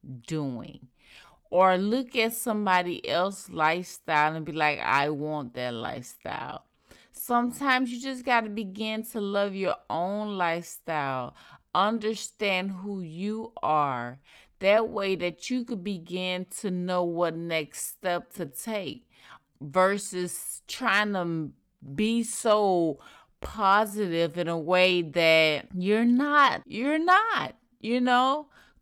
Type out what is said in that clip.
doing. Or look at somebody else's lifestyle and be like, I want that lifestyle. Sometimes you just gotta begin to love your own lifestyle, understand who you are. That way that you could begin to know what next step to take, versus trying to be so positive in a way that you're not. You're not, you know.